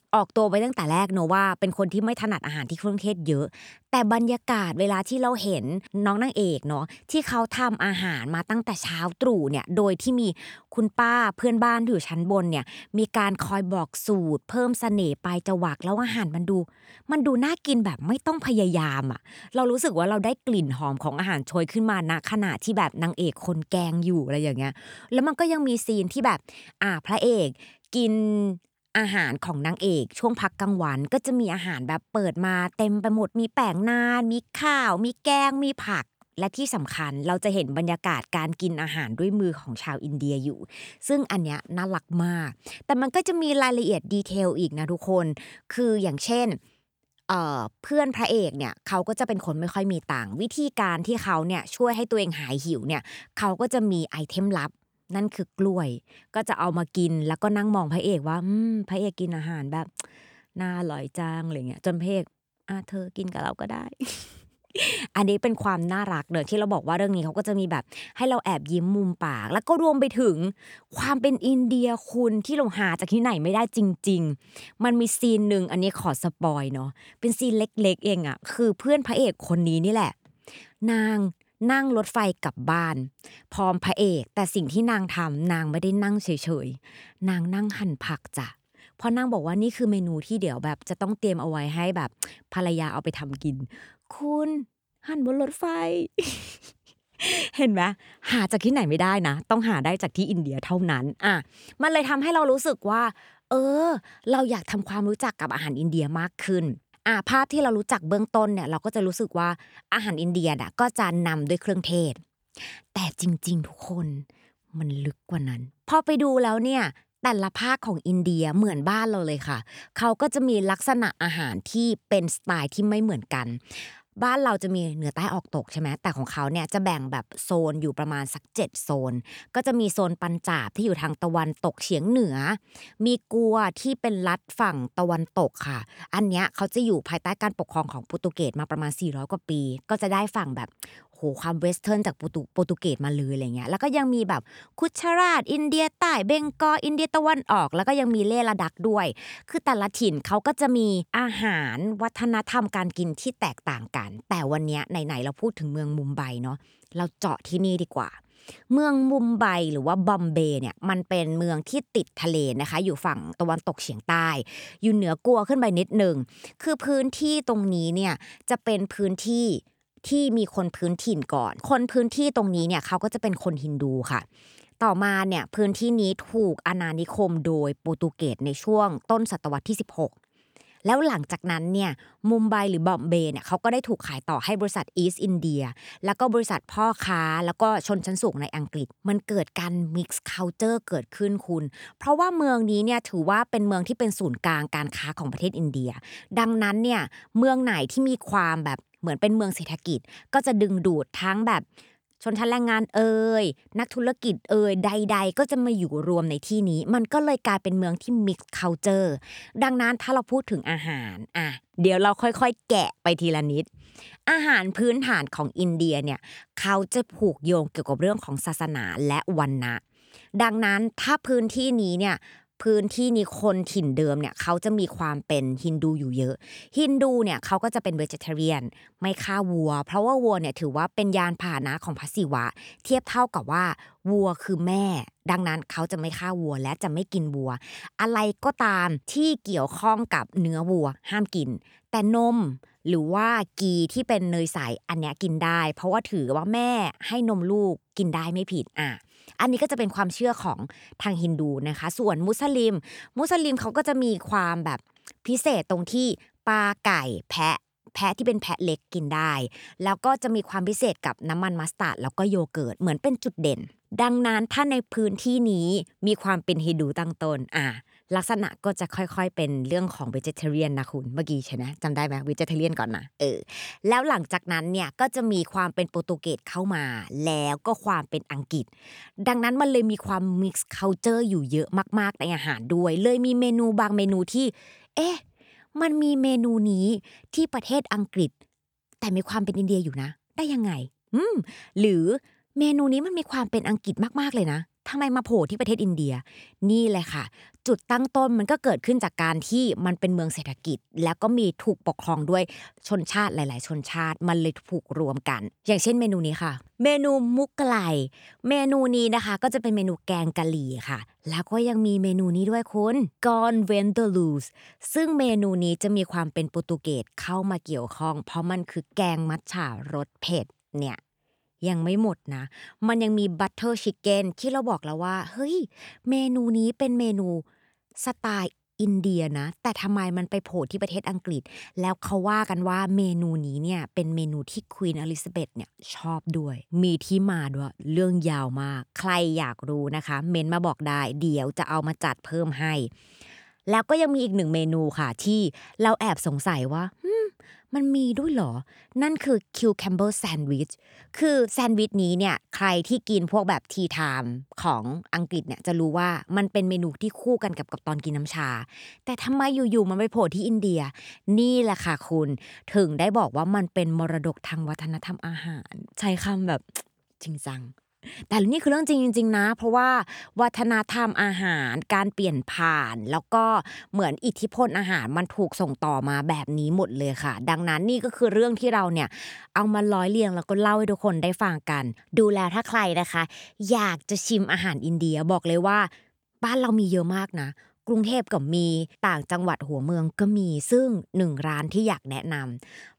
โตวไปตั้งแต่แรกเนอะว่าเป็นคนที่ไม่ถนัดอาหารที่เครื่องเทศเยอะแต่บรรยากาศเวลาที่เราเห็นน้องนางเอกเนาะที่เขาทําอาหารมาตั้งแต่เช้าตรู่เนี่ยโดยที่มีคุณป้าเพื่อนบ้านอยู่ชั้นบนเนี่ยมีการคอยบอกสูตรเพิ่มเสน่ห์ไปจะหวักแล้วอาหารมันดูมันดูน่ากินแบบไม่ต้องพยายามอะเรารู้สึกว่าเราได้กลิ่นหอมของอาหารโชยขึ้นมาณขณะที่แบบนางเอกคนแกงอยู่อะไรอย่างเงี้ยแล้วมันก็ยังมีซีนที่แบบอ่าพระเอกกินอาหารของนางเอกช่วงพักกลางวันก็จะมีอาหารแบบเปิดมาเต็มไปหมดมีแป้งน,าน้ามีข้าวมีแกงมีผักและที่สําคัญเราจะเห็นบรรยากาศการกินอาหารด้วยมือของชาวอินเดียอยู่ซึ่งอันนี้น่ารักมากแต่มันก็จะมีรายละเอียดดีเทลอีกนะทุกคนคืออย่างเช่นเอ่อเพื่อนพระเอกเนี่ยเขาก็จะเป็นคนไม่ค่อยมีตังวิธีการที่เขาเนี่ยช่วยให้ตัวเองหายหิวเนี่ยเขาก็จะมีไอเทมลับนั ่นคือกล้วยก็จะเอามากินแล้วก็นั่งมองพระเอกว่าพระเอกกินอาหารแบบน่าอร่อยจังอะไรเงี้ยจนพระเอกอ่ะเธอกินกับเราก็ได้อันนี้เป็นความน่ารักเนอะที่เราบอกว่าเรื่องนี้เขาก็จะมีแบบให้เราแอบยิ้มมุมปากแล้วก็รวมไปถึงความเป็นอินเดียคุณที่หลงหาจากที่ไหนไม่ได้จริงๆมันมีซีนหนึ่งอันนี้ขอสปอยเนาะเป็นซีนเล็กๆเองอะคือเพื่อนพระเอกคนนี้นี่แหละนางนั่งรถไฟกลับบ้านพร้อมพระเอกแต่สิ่งที่นางทำนางไม่ได้นั่งเฉยๆนางนั่งหั่นผักจะ้ะเพราะนางบอกว่านี่คือเมนูที่เดี๋ยวแบบจะต้องเตรียมเอาไว้ให้แบบภรรยาเอาไปทำกินคุณหั่นบนรถไฟเห็นไหมหาจากที่ไหนไม่ได้นะต้องหาได้จากที่อินเดียเท่านั้นอ่ะมันเลยทำให้เรารู้สึกว่าเออเราอยากทำความรู้จักกับอาหารอินเดียมากขึ้นภาพที่เรารู้จักเบื้องต้นเนี่ยเราก็จะรู้สึกว่าอาหารอินเดียน่ะก็จะนําด้วยเครื่องเทศแต่จริงๆทุกคนมันลึกกว่านั้นพอไปดูแล้วเนี่ยแต่ละภาคของอินเดียเหมือนบ้านเราเลยค่ะเขาก็จะมีลักษณะอาหารที่เป็นสไตล์ที่ไม่เหมือนกันบ้านเราจะมีเหนือใต้ออกตกใช่ไหมแต่ของเขาเนี่ยจะแบ่งแบบโซนอยู่ประมาณสัก7จ็ดโซนก็จะมีโซนปัญจาบที่อยู่ทางตะวันตกเฉียงเหนือมีกัวที่เป็นรัฐฝั่งตะวันตกค่ะอันนี้เขาจะอยู่ภายใต้การปกครองของปูตุเกตมาประมาณ400กว่าปีก็จะได้ฝั่งแบบโหความเวสเทิร์นจากโปรตุเกสมาเลยอะไรเงี้ยแล้วก็ยังมีแบบคุชราชอินเดียใต้เบงกอลอินเดียตะวันออกแล้วก็ยังมีเลระดักด้วยคือแต่ละถิ่นเขาก็จะมีอาหารวัฒนธรรมการกินที่แตกต่างกันแต่วันนี้ไหนๆเราพูดถึงเมืองมุมไบเนาะเราเจาะที่นี่ดีกว่าเมืองมุมไบหรือว่าบอมเบ่เนี่ยมันเป็นเมืองที่ติดทะเลนะคะอยู่ฝั่งตะวันตกเฉียงใต้อยู่เหนือกัวขึ้นไปนิดหนึ่งคือพื้นที่ตรงนี้เนี่ยจะเป็นพื้นที่ที่มีคนพื้นถิ่นก่อนคนพื้นที่ตรงนี้เนี่ยเขาก็จะเป็นคนฮินดูค่ะต่อมาเนี่ยพื้นที่นี้ถูกอนาน,านิคมโดยปรตุูเกตในช่วงต้นศตรวรรษที่16แล้วหลังจากนั้นเนี่ยมุมไบหรือบอมเบเนี่ยเขาก็ได้ถูกขายต่อให้บริษัทอีสต์อินเดียแล้วก็บริษัทพ่อค้าแล้วก็ชนชั้นสูงในอังกฤษมันเกิดการมิกซ์เคานเจอร์เกิดขึ้นคุณเพราะว่าเมืองนี้เนี่ยถือว่าเป็นเมืองที่เป็นศูนย์กลางการค้าของประเทศอินเดียดังนั้นเนี่ยเมืองไหนที่มีความแบบเหมือนเป็นเมืองเศรษฐกิจก็จะดึงดูดทั้งแบบชนทั้นแรงงานเอ่ยนักธุรกิจเอ่ยใดๆก็จะมาอยู่รวมในที่นี้มันก็เลยกลายเป็นเมืองที่มิกซ์เค้าเจอดังนั้นถ้าเราพูดถึงอาหารอ่ะเดี๋ยวเราค่อยๆแกะไปทีละนิดอาหารพื้นฐานของอินเดียเนี่ยเขาจะผูกโยงเกี่ยวกับเรื่องของศาสนาและวัณนะดังนั้นถ้าพื้นที่นี้เนี่ยพ ื้นที่นี้คนถิ่นเดิมเนี่ยเขาจะมีความเป็นฮินดูอยู่เยอะฮินดูเนี่ยเขาก็จะเป็นวจ g เทเรียนไม่ฆ่าวัวเพราะว่าวัวเนี่ยถือว่าเป็นยานผ่านะของพระศิวะเทียบเท่ากับว่าวัวคือแม่ดังนั้นเขาจะไม่ฆ่าวัวและจะไม่กินวัวอะไรก็ตามที่เกี่ยวข้องกับเนื้อวัวห้ามกินแต่นมหรือว่ากีที่เป็นเนยใสอันนี้กินได้เพราะว่าถือว่าแม่ให้นมลูกกินได้ไม่ผิดอ่ะอันนี้ก็จะเป็นความเชื่อของทางฮินดูนะคะส่วนมุสลิมมุสลิมเขาก็จะมีความแบบพิเศษตรงที่ปลาไก่แพะแพะที่เป็นแพะเล็กกินได้แล้วก็จะมีความพิเศษกับน้ำมันมัสตาร์ดแล้วก็โยเกิร์ตเหมือนเป็นจุดเด่นดังนั้นถ้าในพื้นที่นี้มีความเป็นฮินดูตั้งต้นอ่ะลักษณะก็จะค่อยๆเป็นเรื่องของเบจจเทเรียนนะคุณเมื่อกี้ใช่ไหมจำได้ไหมเวจิเทเรียนก่อนนะเออแล้วหลังจากนั้นเนี่ยก็จะมีความเป็นโปรตุเกสเข้ามาแล้วก็ความเป็นอังกฤษดังนั้นมันเลยมีความมิกซ์เคาน์เตอร์อยู่เยอะมากๆในอาหารด้วยเลยมีเมนูบางเมนูที่เอ๊มันมีเมนูนี้ที่ประเทศอังกฤษแต่มีความเป็นอินเดียอยู่นะได้ยังไงอืมหรือเมนูนี้มันมีความเป็นอังกฤษมากๆเลยนะทำไมมาโผที่ประเทศอินเดียนี่เลยค่ะจุดตั้งต้นมันก็เกิดขึ้นจากการที่มันเป็นเมืองเศรษฐกิจแล้วก็มีถูกปกครองด้วยชนชาติหลายๆชนชาติมาเลยผูกรวมกันอย่างเช่นเมนูนี้ค่ะเมนูมุก,กไกลเมนูนี้นะคะก็จะเป็นเมนูแกงกะหรี่ค่ะแล้วก็ยังมีเมนูนี้ด้วยคนนุณกอนเวนเดลูสซึ่งเมนูนี้จะมีความเป็นโปรตุเกสเข้ามาเกี่ยวข้องเพราะมันคือแกงมัชชารสเผ็ดเนี่ยยังไม่หมดนะมันยังมีบัตเตอร์ชิคเก้นที่เราบอกแล้วว่าเฮ้ย เมนูนี้เป็นเมนูสไตล์อินเดีย India นะแต่ทําไมมันไปโผล่ที่ประเทศอังกฤษ แล้วเขาว่ากันว่าเมนูนี้เนี่ยเป็นเมนูที่คีนอลิ i ซาเบธเนี่ยชอบด้วยมีที่มาดว้วยเรื่องยาวมากใครอยากรู้นะคะเมนมาบอกได้เดี๋ยวจะเอามาจัดเพิ่มให้แล้วก็ยังมีอีกหนึ่งเมนูค่ะที่เราแอบสงสัยว่ามันมีด้วยเหรอนั่นคือคิวแคมเบอร์แซนด์วิชคือแซนด์วิชนี้เนี่ยใครที่กินพวกแบบทีไทม์ของอังกฤษเนี่ยจะรู้ว่ามันเป็นเมนูที่คู่กันกับกับตอนกินน้ำชาแต่ทำไมอยู่ๆมันไปโผล่ที่อินเดียนี่แหละค่ะคุณถึงได้บอกว่ามันเป็นมรดกทางวัฒนธรรมอาหารใช้คำแบบจริงจังแต่นี่คือเรื่องจริงจริงนะเพราะว่าวัฒนธรรมอาหารการเปลี่ยนผ่านแล้วก็เหมือนอิทธิพลอาหารมันถูกส่งต่อมาแบบนี้หมดเลยค่ะดังนั้นนี่ก็คือเรื่องที่เราเนี่ยเอามาร้อยเรียงแล้วก็เล่าให้ทุกคนได้ฟังกันดูแลถ้าใครนะคะอยากจะชิมอาหารอินเดียบอกเลยว่าบ้านเรามีเยอะมากนะกรุงเทพกับมีต่างจังหวัดหัวเมืองก็มีซึ่งหนึ่งร้านที่อยากแนะนำ